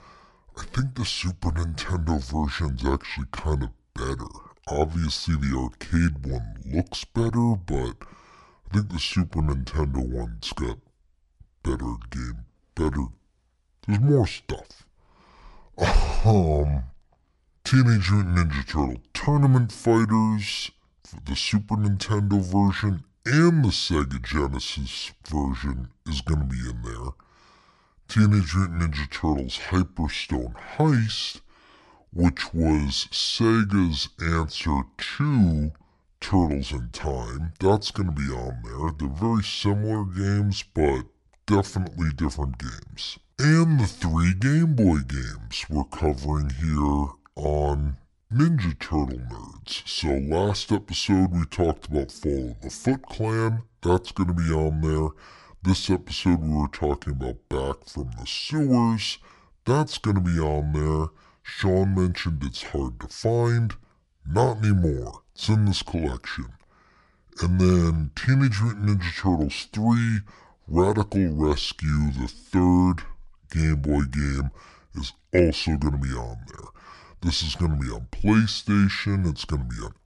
I think the Super Nintendo version is actually kind of better. Obviously, the arcade one looks better, but I think the Super Nintendo one's got better game. Better, there's more stuff. Um, Teenage Mutant Ninja Turtle Tournament Fighters. The Super Nintendo version and the Sega Genesis version is going to be in there. Teenage Mutant Ninja Turtles Hyperstone Heist, which was Sega's answer to Turtles in Time, that's going to be on there. They're very similar games, but definitely different games. And the three Game Boy games we're covering here on Ninja Turtle Nerds. So, last episode, we talked about Fall of the Foot Clan. That's going to be on there. This episode, we were talking about Back from the Sewers. That's going to be on there. Sean mentioned it's hard to find. Not anymore. It's in this collection. And then Teenage Mutant Ninja Turtles 3 Radical Rescue, the third Game Boy game, is also going to be on there. This is going to be on PlayStation, it's going to be on